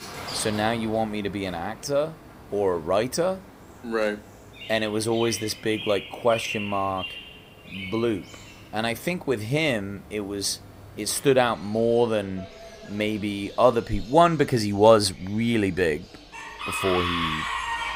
so now you want me to be an actor or a writer? Right and it was always this big like question mark bloop and i think with him it was it stood out more than maybe other people one because he was really big before he